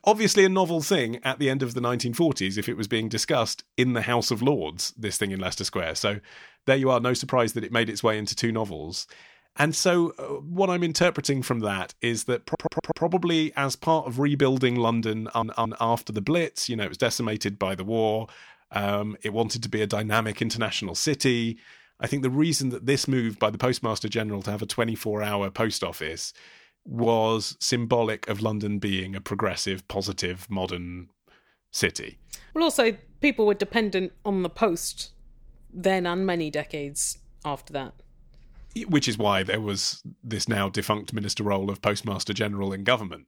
obviously a novel thing at the end of the 1940s if it was being discussed in the House of Lords. This thing in Leicester Square. So there you are. No surprise that it made its way into two novels. And so what I'm interpreting from that is that probably as part of rebuilding London after the Blitz, you know, it was decimated by the war. Um, it wanted to be a dynamic international city. I think the reason that this move by the Postmaster General to have a 24-hour post office was symbolic of london being a progressive positive modern city well also people were dependent on the post then and many decades after that which is why there was this now defunct minister role of postmaster general in government